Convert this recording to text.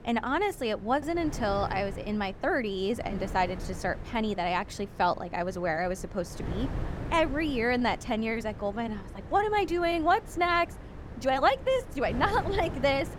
And honestly, it wasn't until I was in my 30s and decided to start Penny that I actually felt like I was where I was supposed to be. Every year in that ten years at Goldman, I was like, "What am I doing? What's next? Do I like this? Do I not like this?"